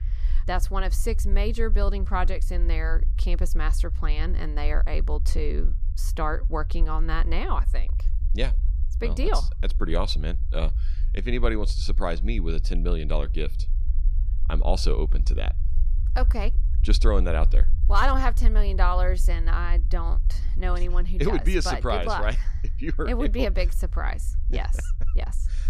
That's one of six major building projects in their campus master plan, and they are able to start working on that now, I think. Yeah. It's a big well, deal. That's, that's pretty awesome, man. Uh, if anybody wants to surprise me with a $10 million gift, I'm also open to that. Okay. Just throwing that out there. Well, I don't have ten million dollars and I don't know anyone who does. It would be a surprise, right? If you were it able- would be a big surprise. Yes. yes.